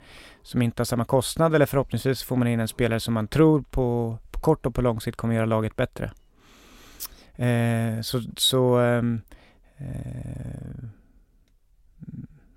som inte har samma kostnad eller förhoppningsvis får man in en spelare som man tror på, på kort och på lång sikt kommer göra laget bättre. Eh, så så eh,